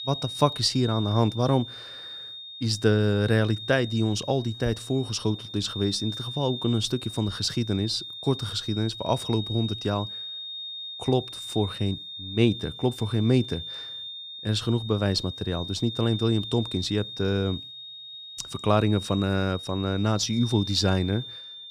Wat de fuck is hier aan de hand? Waarom is de realiteit die ons al die tijd voorgeschoteld is geweest... in dit geval ook in een stukje van de geschiedenis, korte geschiedenis... van afgelopen honderd jaar, klopt voor geen meter. Klopt voor geen meter. Er is genoeg bewijsmateriaal. Dus niet alleen William Tompkins. Je hebt uh, verklaringen van een uh, uh, nazi Uvo designer